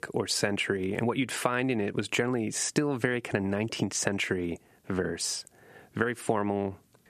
or Century, and what you'd find in it was generally still very kind of 19th century verse, very formal,